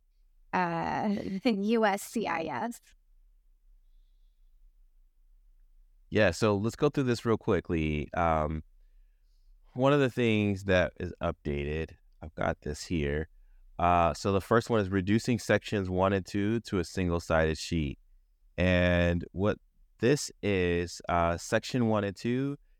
uh, USCIS. Yeah, so let's go through this real quickly. Um, one of the things that is updated, I've got this here. Uh, so the first one is reducing sections one and two to a single sided sheet. And what this is, uh, section one and two